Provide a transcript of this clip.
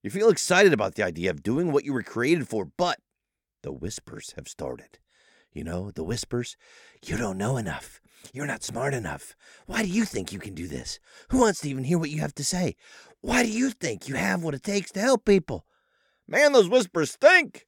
you feel excited about the idea of doing what you were created for but. the whispers have started you know the whispers you don't know enough. You're not smart enough. Why do you think you can do this? Who wants to even hear what you have to say? Why do you think you have what it takes to help people? Man, those whispers think.